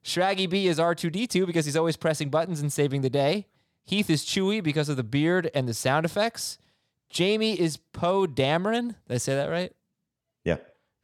Shraggy B is R2D2 because he's always pressing buttons and saving the day. Heath is chewy because of the beard and the sound effects. Jamie is Poe Dameron? Did I say that right? Yeah.